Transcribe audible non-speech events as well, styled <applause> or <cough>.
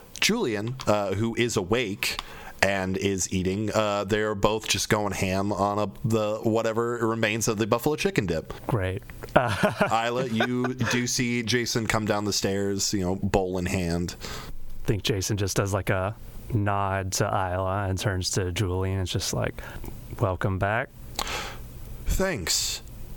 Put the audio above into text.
Julian, uh, who is awake. And is eating. Uh They are both just going ham on a, the whatever remains of the buffalo chicken dip. Great, uh, <laughs> Isla, you do see Jason come down the stairs, you know, bowl in hand. I think Jason just does like a nod to Isla and turns to Julie and is just like, "Welcome back." Thanks.